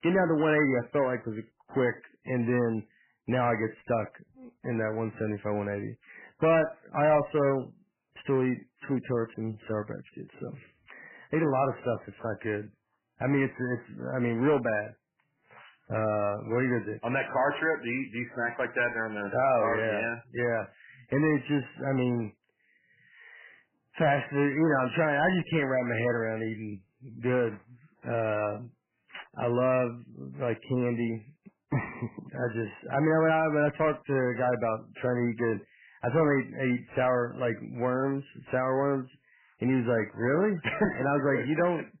getting down to one eighty. I felt like was a quick and then now I get stuck. In that one seventy five, one eighty, but I also still eat sweet tarts and sour patch kids. So I eat a lot of stuff that's not good. I mean, it's it's I mean, real bad. Uh, what are you gonna do on that car trip? Do you do you snack like that during the? Oh, car? Yeah. Trip? yeah, yeah. And then it's just I mean, fast food. You know, I'm trying. I just can't wrap my head around eating good. Uh, I love like candy i just i mean i when i, I talked to a guy about trying to eat good i told him i, I ate sour like worms sour worms and he was like really and i was like you don't